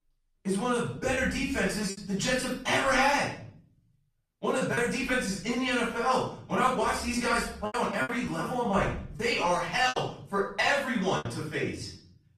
is one of the better defenses the Jets have ever had. One of the better defenses in the NFL. When I watch these guys play on every level, I'm like, they are hell for everyone to face.